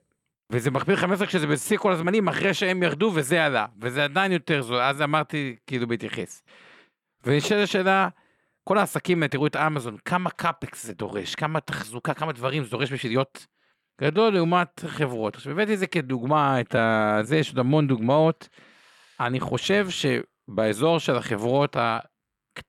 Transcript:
וזה מחפיר 15 כשזה בשיא כל הזמנים אחרי שהם ירדו וזה עלה וזה עדיין יותר זו אז אמרתי כאילו בהתייחס. ונשאלת שאלה כל העסקים תראו את אמזון כמה קאפקס זה דורש כמה תחזוקה כמה דברים זה דורש בשביל להיות גדול לעומת חברות עכשיו הבאתי זה כדוגמה את זה יש עוד המון דוגמאות. אני חושב שבאזור של החברות